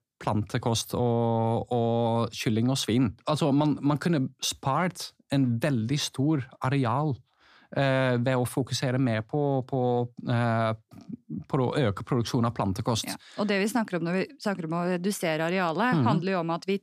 plantekost og, og kylling og svin. Altså, man, man kunne spart en veldig stor areal eh, ved å fokusere mer på, på eh, for å øke produksjonen av plantekost. Ja, og Det vi snakker om når vi snakker om å redusere arealet, mm. handler jo om at vi